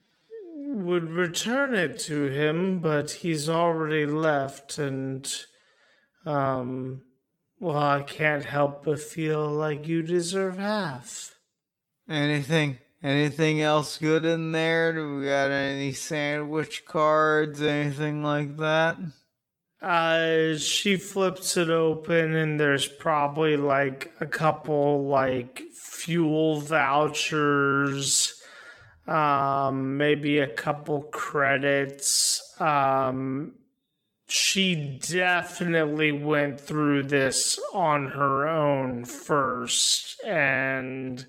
would return it to him, but he's already left, and um, well, I can't help but feel like you deserve half. Anything? Anything else good in there? Do we got any sandwich cards? Anything like that? uh she flips it open and there's probably like a couple like fuel vouchers um maybe a couple credits um she definitely went through this on her own first and